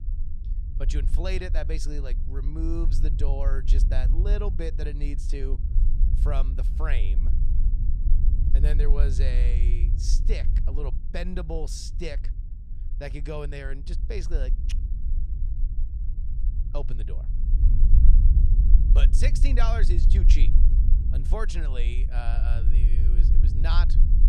But you inflate it, that basically like removes the door just that little bit that it needs to from the frame. And then there was a stick, a little bendable stick that could go in there and just basically like open the door. But sixteen dollars is too cheap. Unfortunately, uh, uh, it was it was not